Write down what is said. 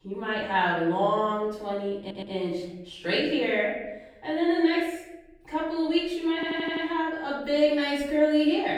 you might have a long 20 inch straight hair and then the next couple of weeks you might have a big nice curly hair